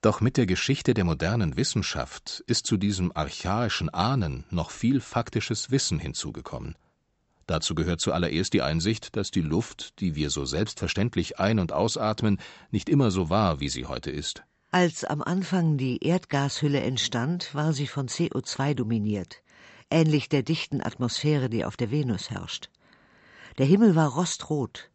Doch mit der Geschichte der modernen Wissenschaft ist zu diesem archaischen Ahnen noch viel faktisches Wissen hinzugekommen. Dazu gehört zuallererst die Einsicht, dass die Luft, die wir so selbstverständlich ein und ausatmen, nicht immer so war, wie sie heute ist. Als am Anfang die Erdgashülle entstand, war sie von CO2 dominiert, ähnlich der dichten Atmosphäre, die auf der Venus herrscht. Der Himmel war rostrot,